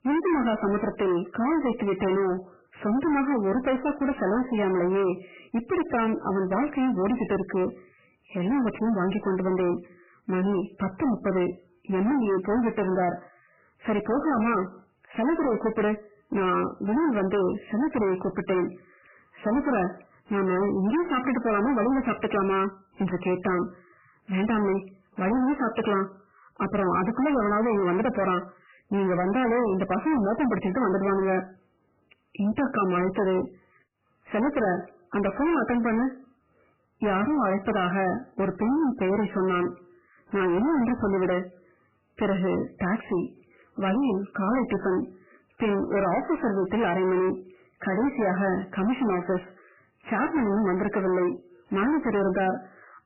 இந்து மகா சமுத்திரத்தில் கால் வைத்து விட்டேனோ சொந்தமாக ஒரு பைசா கூட செலவு செய்யாமலேயே இப்படித்தான் அவன் வாழ்க்கையும் ஓடிக்கிட்டு இருக்கு எல்லாவற்றையும் வாங்கி கொண்டு வந்தேன் மணி பத்து முப்பது எம்எல்ஏ போய்விட்டிருந்தார் சரி போகலாமா சலதுரையை கூப்பிடு நான் வெளியில் வந்து செல்லத்துறையை கூப்பிட்டேன் செல்லத்துறை நாம் இங்கேயே சாப்பிட்டுட்டு போலாமா வழியில் சாப்பிட்டுக்கலாமா என்று கேட்டான் வேண்டாம்னே வழியிலேயே சாப்பிட்டுக்கலாம் அப்புறம் அதுக்குள்ளே எவனாவது இங்கே வந்துட்டு போகிறான் நீங்கள் வந்தாலே இந்த பசங்க மோப்பம் பிடிச்சிக்கிட்டு வந்துடுவானுங்க காம் அழைத்தது செல்லத்துறை அந்த ஃபோன் அட்டன் பண்ணு யாரோ அழைப்பதாக ஒரு பெண்ணின் பெயரை சொன்னான் நான் இல்லை என்று சொல்லிவிடு பிறகு டாக்ஸி வழியில் காலை டிஃபன் பின் ஒரு ஆபீசர் வீட்டில் அரை மணி கடைசியாக கமிஷன் ஆஃபீஸ் சேர்மன் இன்னும் வந்திருக்கவில்லை மேனேஜர் இருந்தார்